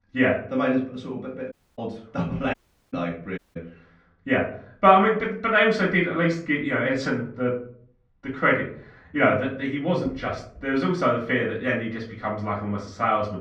Yeah, they made us a sort of a bit, bit of odd double act, didn't they? Really. Yeah, but I mean, but, but they also did at least give you know Edison the the credit, you know that, that he wasn't just there. Was also the fear that then he just becomes like almost a